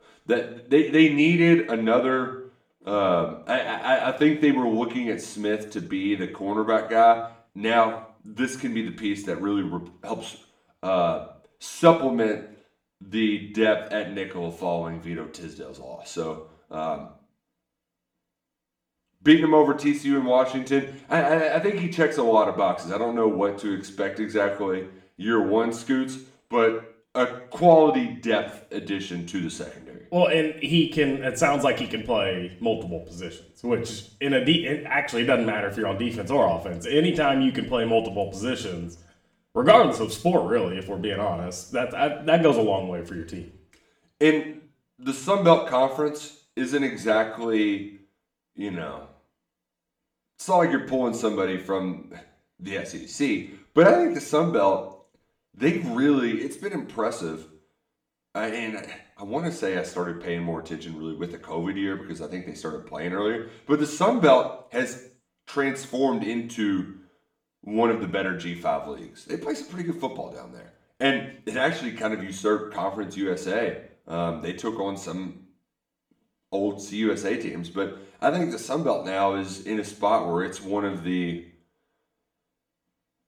that they they needed another. Um, I, I I think they were looking at Smith to be the cornerback guy. Now this can be the piece that really re- helps uh, supplement the depth at nickel following Vito Tisdale's loss. So. Um, Beating him over TCU in Washington, I, I I think he checks a lot of boxes. I don't know what to expect exactly year one scoots, but a quality depth addition to the secondary. Well, and he can. It sounds like he can play multiple positions, which in a de- and actually it doesn't matter if you're on defense or offense. Anytime you can play multiple positions, regardless of sport, really, if we're being honest, that that goes a long way for your team. And the Sun Belt Conference isn't exactly, you know it's not like you're pulling somebody from the sec but i think the sun belt they've really it's been impressive uh, and i, I want to say i started paying more attention really with the covid year because i think they started playing earlier but the sun belt has transformed into one of the better g5 leagues they play some pretty good football down there and it actually kind of usurped conference usa um, they took on some old cusa teams but i think the sun belt now is in a spot where it's one of the you,